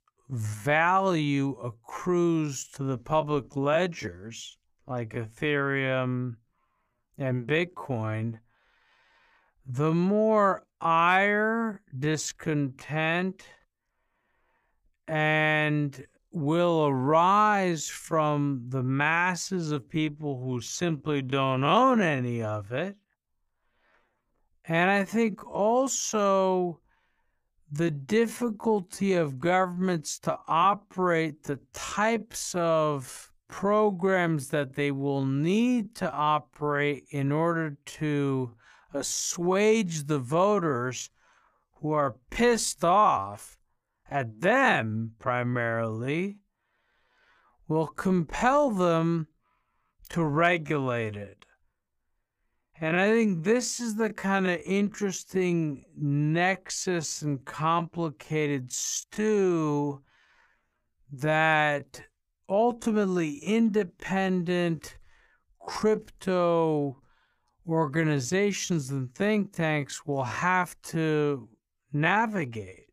value accrues to the public ledgers like Ethereum and Bitcoin, the more ire, discontent, and will arise from the masses of people who simply don't own any of it. And I think also the difficulty of governments to operate the types of programs that they will need to operate in order to assuage the voters who are pissed off at them primarily will compel them to regulate it. And I think this is the kind of interesting nexus and complicated stew that ultimately independent crypto Organizations and think tanks will have to